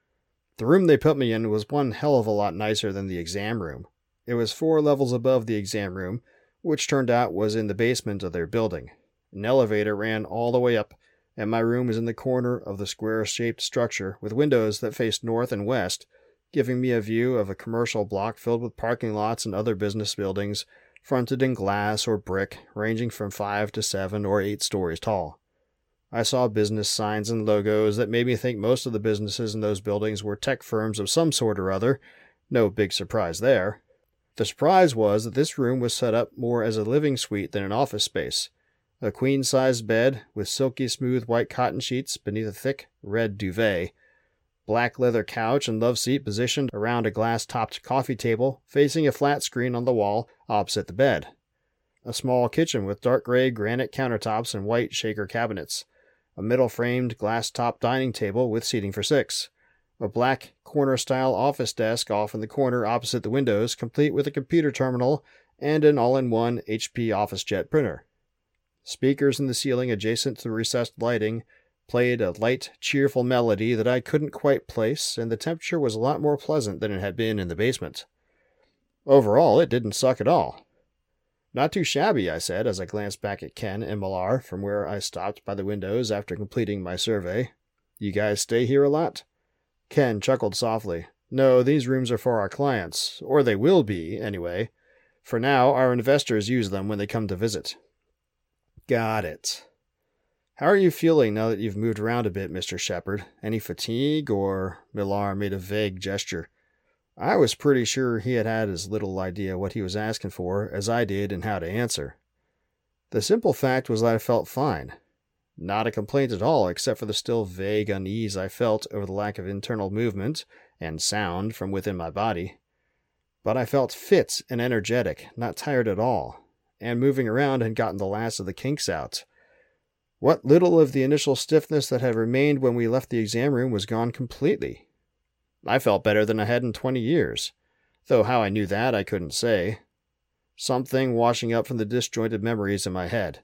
The room they put me in was one hell of a lot nicer than the exam room. It was four levels above the exam room, which turned out was in the basement of their building. An elevator ran all the way up, and my room was in the corner of the square shaped structure with windows that faced north and west, giving me a view of a commercial block filled with parking lots and other business buildings, fronted in glass or brick, ranging from five to seven or eight stories tall. I saw business signs and logos that made me think most of the businesses in those buildings were tech firms of some sort or other. No big surprise there. The surprise was that this room was set up more as a living suite than an office space. A queen sized bed with silky smooth white cotton sheets beneath a thick red duvet. Black leather couch and love seat positioned around a glass topped coffee table facing a flat screen on the wall opposite the bed. A small kitchen with dark gray granite countertops and white shaker cabinets. A middle framed glass topped dining table with seating for six. A black corner style office desk off in the corner opposite the windows, complete with a computer terminal and an all in one HP office jet printer. Speakers in the ceiling adjacent to the recessed lighting played a light, cheerful melody that I couldn't quite place, and the temperature was a lot more pleasant than it had been in the basement. Overall, it didn't suck at all. Not too shabby, I said as I glanced back at Ken and Millar from where I stopped by the windows after completing my survey. You guys stay here a lot? Ken chuckled softly. No, these rooms are for our clients, or they will be, anyway. For now, our investors use them when they come to visit. Got it. How are you feeling now that you've moved around a bit, Mr. Shepard? Any fatigue or? Millar made a vague gesture i was pretty sure he had had as little idea what he was asking for as i did and how to answer. the simple fact was that i felt fine. not a complaint at all except for the still vague unease i felt over the lack of internal movement and sound from within my body. but i felt fit and energetic, not tired at all, and moving around had gotten the last of the kinks out. what little of the initial stiffness that had remained when we left the exam room was gone completely. I felt better than I had in twenty years, though how I knew that I couldn't say. Something washing up from the disjointed memories in my head.